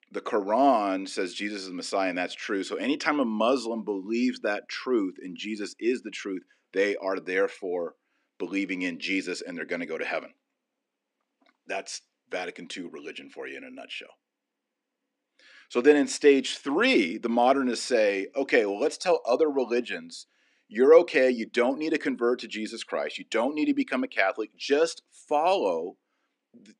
the Quran says Jesus is the Messiah, and that's true. So anytime a Muslim believes that truth and Jesus is the truth, they are therefore believing in Jesus and they're gonna to go to heaven. That's Vatican II religion for you in a nutshell. So then in stage three, the modernists say, Okay, well, let's tell other religions. You're okay. You don't need to convert to Jesus Christ. You don't need to become a Catholic. Just follow